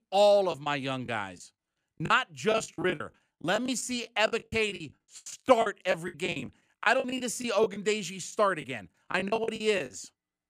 all of my young guys, not just Ritter, let me see Eba Katie start every game. I don't need to see Ogundeji start again. I know what he is.